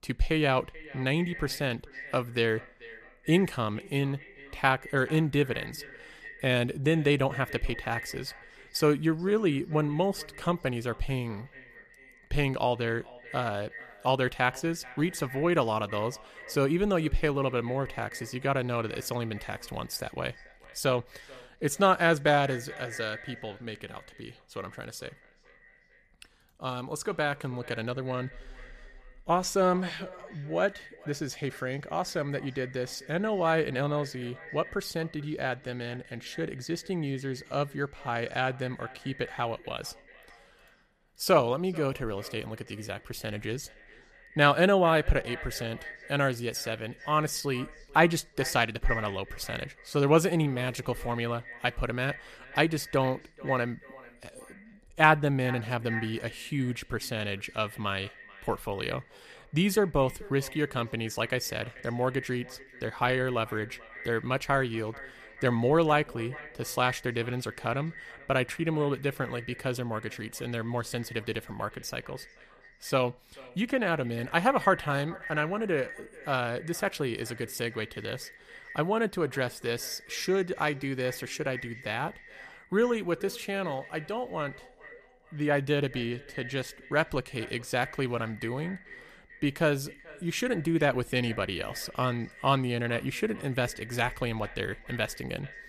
to pay out ninety percent of their income in tax or in dividends, and then they don't have to pay taxes. So you're really when most companies are paying paying all their uh, all their taxes, REITs avoid a lot of those. So even though you pay a little bit more taxes, you got to know that it's only been taxed once that way. So, it's not as bad as as uh, people make it out to be. That's what I'm trying to say. Um, let's go back and look at another one. Awesome. What this is? Hey Frank. Awesome that you did this. NOI and LNLZ. What percent did you add them in? And should existing users of your pie add them or keep it how it was? So let me go to real estate and look at the exact percentages. Now NOI put at eight percent. NRZ at seven. Honestly. I just decided to put them on a low percentage, so there wasn't any magical formula I put them at. I just don't want to add them in and have them be a huge percentage of my portfolio. These are both riskier companies, like I said. They're mortgage rates, they're higher leverage, they're much higher yield, they're more likely to slash their dividends or cut them. But I treat them a little bit differently because they're mortgage rates and they're more sensitive to different market cycles so you can add them in i have a hard time and i wanted to uh, this actually is a good segue to this i wanted to address this should i do this or should i do that really with this channel i don't want the idea to be to just replicate exactly what i'm doing because you shouldn't do that with anybody else on on the internet you shouldn't invest exactly in what they're investing in